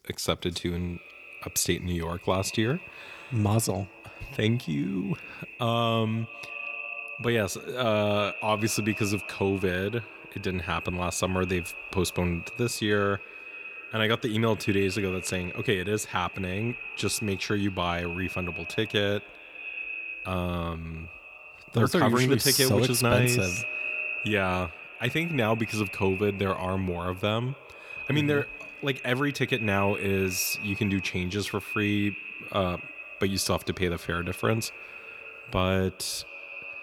accepted to in upstate New York last year. Muzzle. Thank you. Um, but yes, uh, obviously, because of COVID it didn't happen last summer they've postponed it to this year and i got the email 2 days ago that's saying okay it is happening just make sure you buy a refundable ticket um Those they're covering the ticket so which is expensive. nice yeah i think now because of covid there are more of them i mean mm-hmm. they're like every ticket now is you can do changes for free uh but you still have to pay the fare difference but